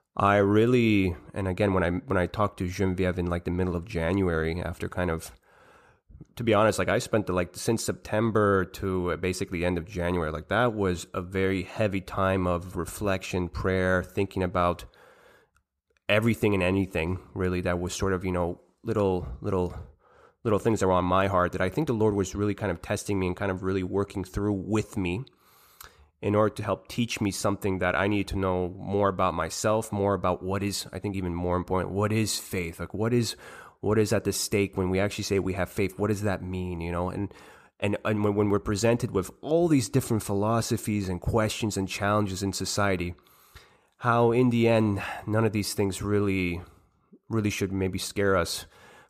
i really and again when i when i talked to genevieve in like the middle of january after kind of to be honest like i spent the, like since september to basically end of january like that was a very heavy time of reflection prayer thinking about everything and anything really that was sort of you know little little little things that were on my heart that i think the lord was really kind of testing me and kind of really working through with me in order to help teach me something that i need to know more about myself more about what is i think even more important what is faith like what is what is at the stake when we actually say we have faith what does that mean you know and and and when we're presented with all these different philosophies and questions and challenges in society how in the end none of these things really really should maybe scare us